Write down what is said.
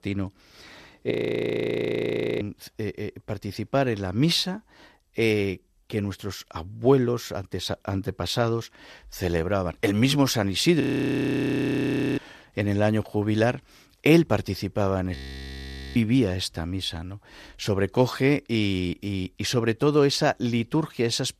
eh, participar en la misa eh, que nuestros abuelos antes, antepasados celebraban. el mismo San Isidro, en el año jubilar él participaba en esta vivía esta misa, ¿no? Sobrecoge y, y, y sobre todo esa liturgia, esa